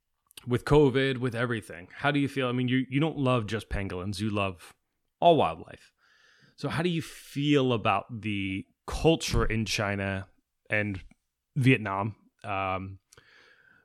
With COVID, with everything, how do you feel? I mean, you, you don't love just pangolins; you love all wildlife. So, how do you feel about the culture in China and Vietnam, um,